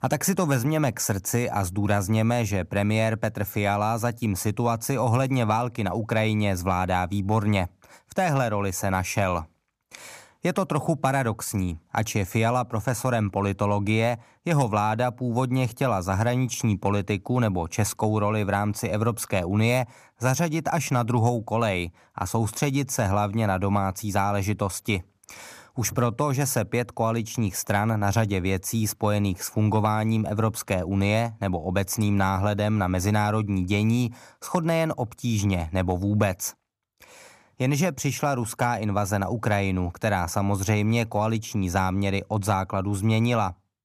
A tak si to vezměme k srdci a zdůrazněme, že premiér Petr Fiala zatím situaci ohledně války na Ukrajině zvládá výborně v téhle roli se našel. Je to trochu paradoxní, ač je Fiala profesorem politologie, jeho vláda původně chtěla zahraniční politiku nebo českou roli v rámci Evropské unie zařadit až na druhou kolej a soustředit se hlavně na domácí záležitosti. Už proto, že se pět koaličních stran na řadě věcí spojených s fungováním Evropské unie nebo obecným náhledem na mezinárodní dění shodne jen obtížně nebo vůbec. Jenže přišla ruská invaze na Ukrajinu, která samozřejmě koaliční záměry od základu změnila.